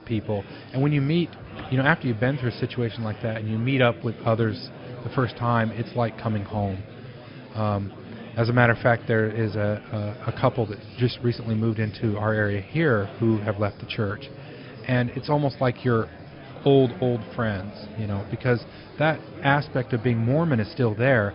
people, and when you meet, you know, after you've been through a situation like that, and you meet up with others the first time, it's like coming home. Um, as a matter of fact, there is a, a a couple that just recently moved into our area here who have left the church, and it's almost like you're Old, old friends, you know, because that aspect of being Mormon is still there.